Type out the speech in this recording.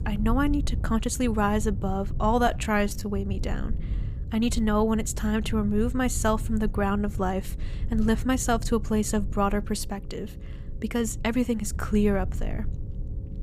I know I need to consciously rise above all that tries to weigh me down. I need to know when it's time to remove myself from the ground of life and lift myself to a place of broader perspective, because everything is clear up there.